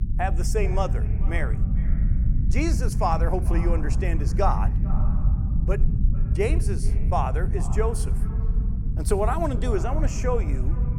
have the same mother Mary Jesus' father, hopefully you understand, is God, but James' father is Joseph. And so, what I want to do is, I want to show you